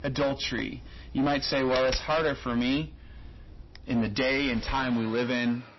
adultery. You might say, well, it's harder for me in the day and time we live in